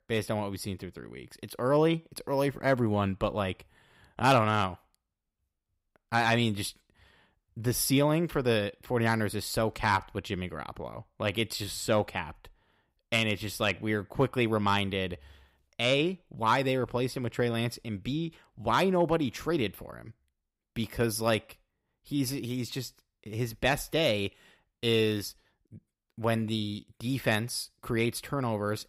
based on what we've seen through three weeks. It's early, it's early for everyone, but like I don't know. I, I mean just the ceiling for the forty ers is so capped with Jimmy Garoppolo. Like it's just so capped. And it's just like we're quickly reminded A, why they replaced him with Trey Lance, and B, why nobody traded for him. Because like he's he's just his best day is when the defense creates turnovers